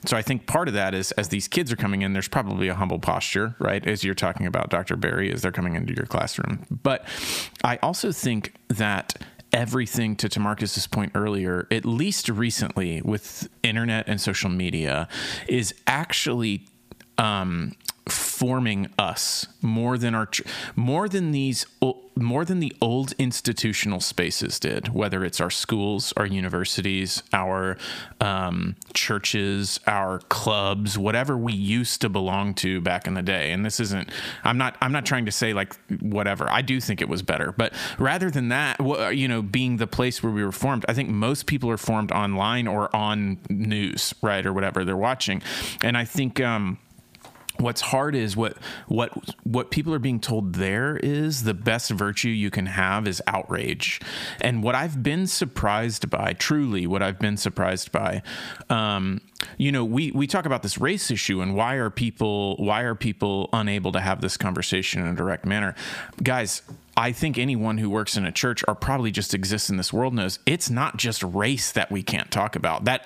so i think part of that is as these kids are coming in there's probably a humble posture right as you're talking about dr barry as they're coming into your classroom but i also think that Everything to to Marcus's point earlier, at least recently, with internet and social media, is actually um, forming us more than our more than these more than the old institutional spaces did. Whether it's our schools, our universities, our um churches, our clubs, whatever we used to belong to back in the day. And this isn't I'm not I'm not trying to say like whatever. I do think it was better. but rather than that, what, you know, being the place where we were formed, I think most people are formed online or on news, right, or whatever they're watching. And I think um, what's hard is what what what people are being told there is the best virtue you can have is outrage. And what I've been surprised by, truly, what I've been surprised by, um, you know, we we talk about this race issue, and why are people why are people unable to have this conversation in a direct manner, guys? I think anyone who works in a church, or probably just exists in this world, knows it's not just race that we can't talk about. That